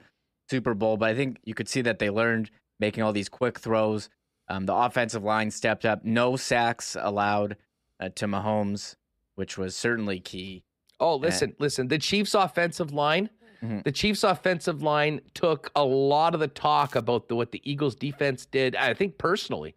Super Bowl, but I think you could see that they learned making all these quick throws. Um, the offensive line stepped up. No sacks allowed uh, to Mahomes, which was certainly key. Oh, listen, and... listen. The Chiefs' offensive line, mm-hmm. the Chiefs' offensive line took a lot of the talk about the, what the Eagles' defense did. I think personally,